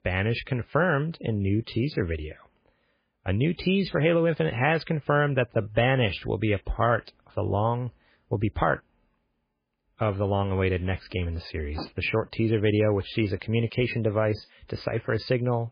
Banished confirmed in new teaser video. A new tease for Halo Infinite has confirmed that the Banished will be a part of the long, will be part. Of the long-awaited next game in the series, the short teaser video, which sees a communication device decipher a signal,